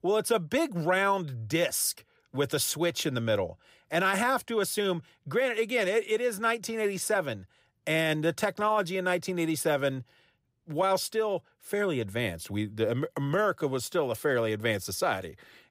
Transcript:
Well, it's a big round disc with a switch in the middle. And I have to assume, granted, again, it, it is 1987. And the technology in 1987, while still fairly advanced, we, the, America was still a fairly advanced society.